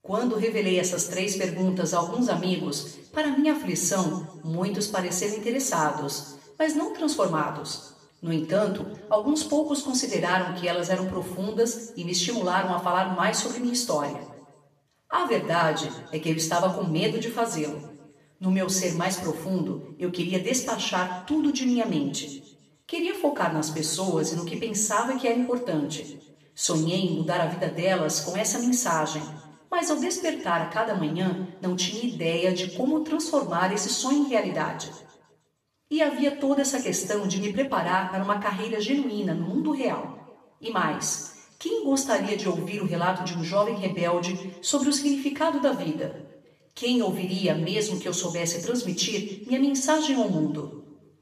Quando revelei essas três perguntas a alguns amigos, para minha aflição, muitos pareceram interessados, mas não transformados. No entanto, alguns poucos consideraram que elas eram profundas e me estimularam a falar mais sobre minha história. A verdade é que eu estava com medo de fazê-lo. No meu ser mais profundo, eu queria despachar tudo de minha mente. Queria focar nas pessoas e no que pensava que era importante. Sonhei em mudar a vida delas com essa mensagem. Mas ao despertar a cada manhã, não tinha ideia de como transformar esse sonho em realidade. E havia toda essa questão de me preparar para uma carreira genuína no mundo real. E mais: quem gostaria de ouvir o relato de um jovem rebelde sobre o significado da vida? Quem ouviria mesmo que eu soubesse transmitir minha mensagem ao mundo?